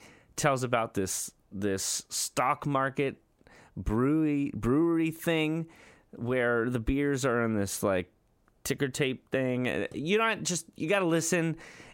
tells about this this stock market brewery brewery thing where the beers are in this like ticker tape thing you don't just you got to listen